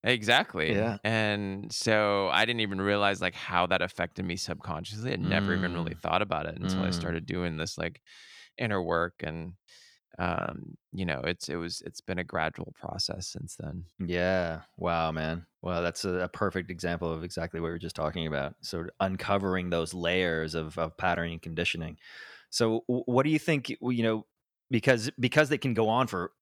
exactly. Yeah. And so I didn't even realize like how that affected me subconsciously. I never mm. even really thought about it until mm. I started doing this like inner work and, um you know it's it was it's been a gradual process since then yeah wow man well that's a, a perfect example of exactly what we were just talking about so uncovering those layers of of patterning and conditioning so what do you think you know because because they can go on for